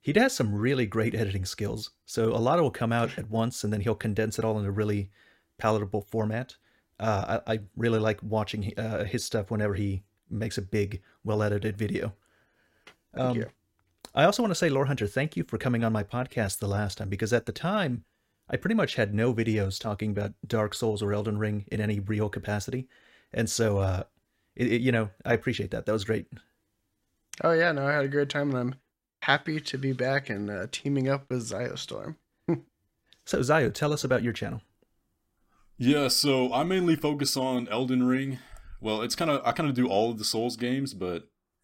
he has some really great editing skills so a lot of will come out at once and then he'll condense it all in a really palatable format uh, I, I really like watching uh, his stuff whenever he makes a big well edited video um, I also want to say, Lore Hunter, thank you for coming on my podcast the last time because at the time I pretty much had no videos talking about Dark Souls or Elden Ring in any real capacity. And so, uh it, it, you know, I appreciate that. That was great. Oh, yeah. No, I had a great time and I'm happy to be back and uh, teaming up with Zio Storm. so, Zio, tell us about your channel. Yeah. So, I mainly focus on Elden Ring. Well, it's kind of, I kind of do all of the Souls games, but.